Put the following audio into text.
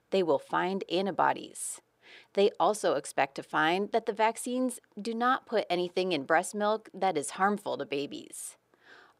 they will find antibodies. They also expect to find that the vaccines do not put anything in breast milk that is harmful to babies.